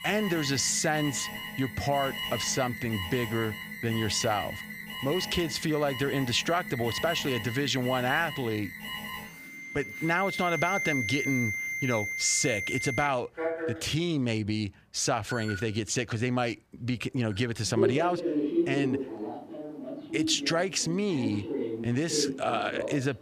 and there's a sense you're part of something bigger than yourself. Most kids feel like they're indestructible, especially a Division One athlete. But now it's not about them getting, you know, sick. It's about the team maybe suffering if they get sick because they might be, you know, give it to somebody else. And it strikes me. And this uh, is a